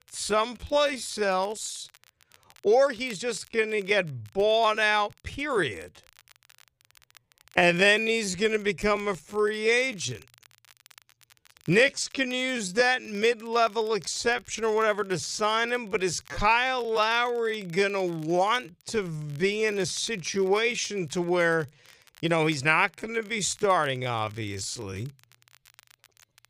someplace else or he's just going to get bought out period. And then he's going to become a free agent. Knicks can use that mid-level exception or whatever to sign him, but is Kyle Lowry going to want to be in a situation to where, you know, he's not going to be starting obviously?